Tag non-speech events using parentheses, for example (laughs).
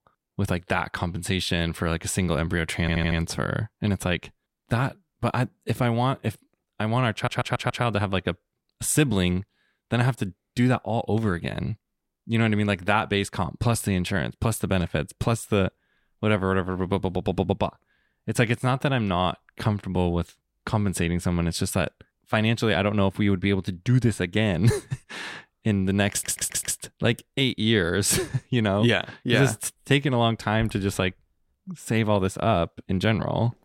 with like that compensation for like a single embryo transfer. And it's like that. But I, if I want, if I want our child to have like a sibling, then I have to do that all over again. You know what I mean? Like that base comp plus the insurance plus the benefits plus the whatever, whatever, blah blah, blah, blah, blah, blah, blah, blah, It's like, it's not that I'm not comfortable with compensating someone. It's just that financially, I don't know if we would be able to do this again (laughs) in the next like eight years, you know? Yeah. yeah. It's just taken a long time to just like save all this up in general.